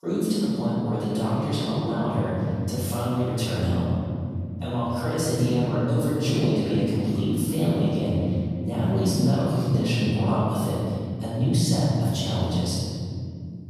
to the point where the doctors allowed her to finally return home. And while Curtis and Deanne were overjoyed to be a complete family again, Natalie's medical condition brought with it a new set of challenges.